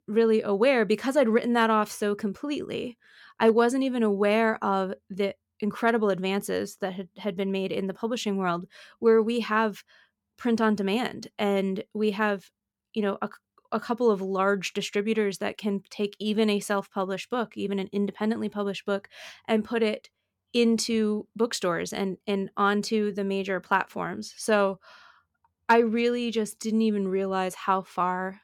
really aware because I'd written that off so completely. I wasn't even aware of the incredible advances that had been made in the publishing world where we have print on demand and we have, you know, a a couple of large distributors that can take even a self published book, even an independently published book, and put it into bookstores and, and onto the major platforms. So I really just didn't even realize how far